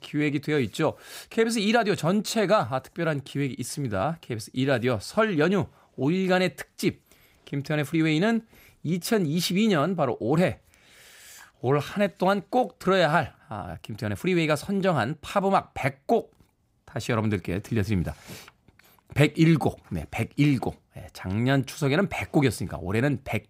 기획이 되어 있죠. KBS 2라디오 전체가 특별한 기획이 있습니다. KBS 2라디오 설 연휴 5일간의 특집. 김태현의 프리웨이는 2022년 바로 올해, 올한해 동안 꼭 들어야 할, 아, 김태현의 프리웨이가 선정한 팝음악 100곡 다시 여러분들께 들려드립니다. 101곡. 네, 101곡. 네, 작년 추석에는 100곡이었으니까 올해는